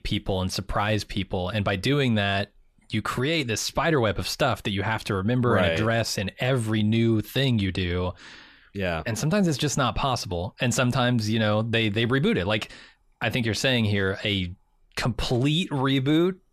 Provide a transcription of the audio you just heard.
people and surprise people and by doing that you create this spider web of stuff that you have to remember right. and address in every new thing you do yeah, and sometimes it's just not possible, and sometimes you know they, they reboot it. Like I think you're saying here, a complete reboot